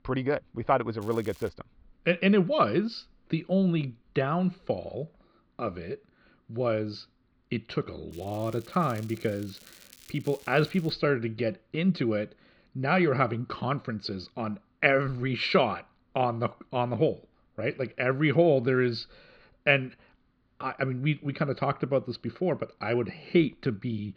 pretty good. We thought it was a really good system. And, and it was the only downfall of it was it took a lot of time because people as people started to get into it now you're having conferences on every shot on the on the hole right like every hole there is and i, I mean we, we kind of talked about this before but i would hate to be